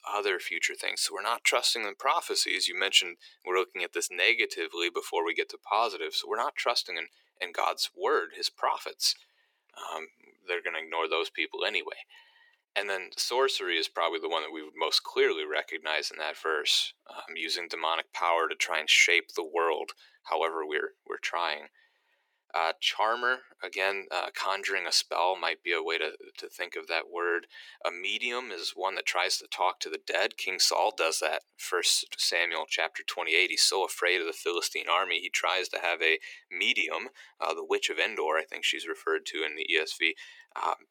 other future things so we're not trusting in prophecies you mentioned we're looking at this negatively before we get to positives so we're not trusting in, in god's word his prophets um, they're going to ignore those people anyway and then sorcery is probably the one that we would most clearly recognize in that verse, um, using demonic power to try and shape the world. However, we're we're trying. Uh, charmer again, uh, conjuring a spell might be a way to to think of that word. A medium is one that tries to talk to the dead. King Saul does that. First Samuel chapter twenty eight. He's so afraid of the Philistine army, he tries to have a medium. Uh, the witch of Endor, I think she's referred to in the ESV. Uh,